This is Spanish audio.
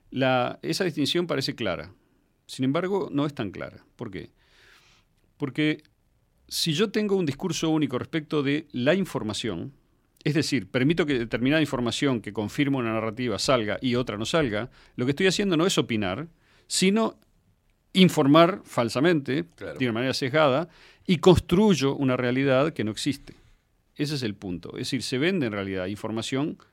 La, esa distinción parece clara. Sin embargo, no es tan clara. ¿Por qué? Porque si yo tengo un discurso único respecto de la información, es decir, permito que determinada información que confirma una narrativa salga y otra no salga, lo que estoy haciendo no es opinar, sino informar falsamente, claro. de una manera sesgada, y construyo una realidad que no existe. Ese es el punto. Es decir, se vende en realidad información,